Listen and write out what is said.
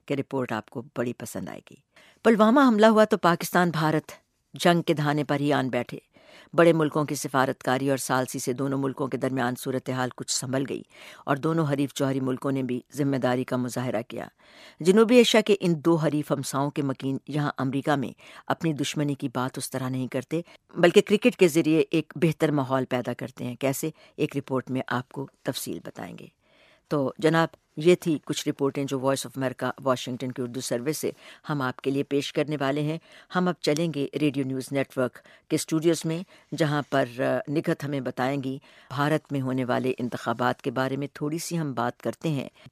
کہ رپورٹ آپ کو بڑی پسند آئے گی پلوامہ حملہ ہوا تو پاکستان بھارت جنگ کے دھانے پر ہی آن بیٹھے بڑے ملکوں کی سفارتکاری اور سالسی سے دونوں ملکوں کے درمیان صورتحال کچھ سنبھل گئی اور دونوں حریف جوہری ملکوں نے بھی ذمہ داری کا مظاہرہ کیا جنوبی ایشیا کے ان دو حریف ہمساؤں کے مکین یہاں امریکہ میں اپنی دشمنی کی بات اس طرح نہیں کرتے بلکہ کرکٹ کے ذریعے ایک بہتر ماحول پیدا کرتے ہیں کیسے ایک رپورٹ میں آپ کو تفصیل بتائیں گے تو جناب یہ تھی کچھ رپورٹیں جو وائس آف امریکہ واشنگٹن کی اردو سروس سے ہم آپ کے لیے پیش کرنے والے ہیں ہم اب چلیں گے ریڈیو نیوز نیٹورک کے اسٹوڈیوز میں جہاں پر نگت ہمیں بتائیں گی بھارت میں ہونے والے انتخابات کے بارے میں تھوڑی سی ہم بات کرتے ہیں